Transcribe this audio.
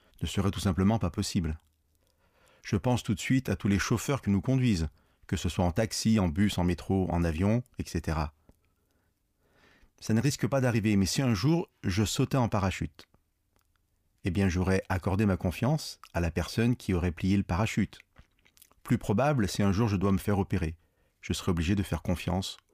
ne serait tout simplement pas possible. Je pense tout de suite à tous les chauffeurs qui nous conduisent, que ce soit en taxi, en bus, en métro, en avion, etc. Ça ne risque pas d'arriver, mais si un jour je sautais en parachute, eh bien j'aurais accordé ma confiance à la personne qui aurait plié le parachute. Plus probable, si un jour je dois me faire opérer, je serai obligé de faire confiance